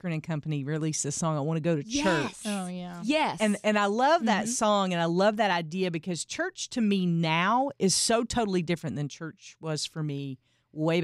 and Company released this song. I want to go to church. Yes. Oh yeah, yes. And and I love that mm-hmm. song and I love that idea because church to me now is so totally different than church was for me way